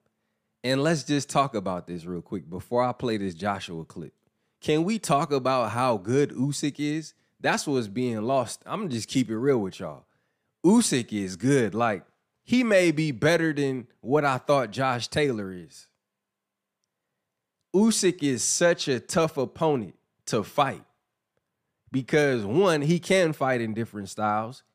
And let's just talk about this real quick before I play this Joshua clip. Can we talk about how good Usyk is? That's what's being lost. I'm just keeping it real with y'all. Usyk is good. Like, he may be better than what I thought Josh Taylor is. Usyk is such a tough opponent to fight because, one, he can fight in different styles.